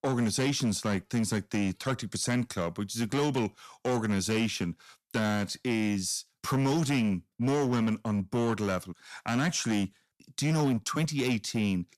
organizations like things like the 30% Club, which is a global organization that is promoting more women on board level. And actually, do you know in 2018